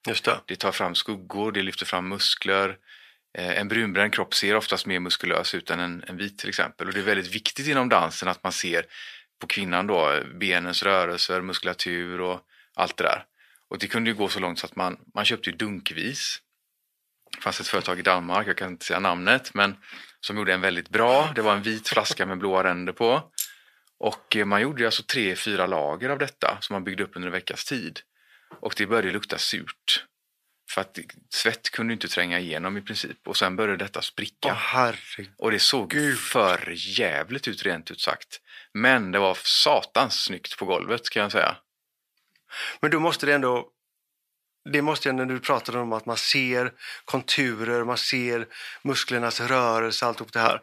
Just det. det tar fram skuggor, det lyfter fram muskler. Eh, en brunbränd kropp ser oftast mer muskulös ut än en, en vit, till exempel. Och det är väldigt viktigt inom dansen att man ser på kvinnan då, benens rörelser, muskulatur och allt det där. Och det kunde ju gå så långt så att man, man köpte ju Dunkvis. Det fanns ett företag i Danmark, jag kan inte säga namnet, men som gjorde en väldigt bra. Det var en vit flaska med blåa ränder på. Och man gjorde alltså tre, fyra lager av detta som man byggde upp under en veckas tid. Och det började lukta surt. För att svett kunde inte tränga igenom i princip och sen började detta spricka. Oh, och det såg Gud. för jävligt ut, rent ut sagt. Men det var satans snyggt på golvet, kan jag säga. Men då måste det ändå... Det måste ändå, när du pratade om att man ser konturer, man ser musklernas rörelse, allt och det här.